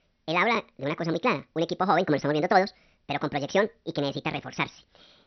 él habla de una cosa muy clara, un equipo joven, como lo estamos viendo todos, pero con proyección y que necesita reforzarse.